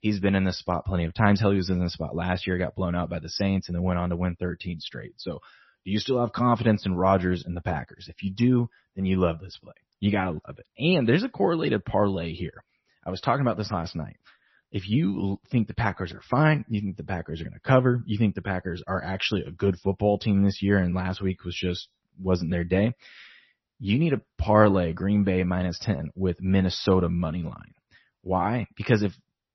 He's been in this spot plenty of times. Hell he was in the spot last year, got blown out by the Saints and then went on to win 13 straight. So do you still have confidence in Rodgers and the Packers? If you do, then you love this play. You gotta love it. And there's a correlated parlay here. I was talking about this last night if you think the packers are fine you think the packers are going to cover you think the packers are actually a good football team this year and last week was just wasn't their day you need to parlay green bay minus 10 with minnesota money line why because if,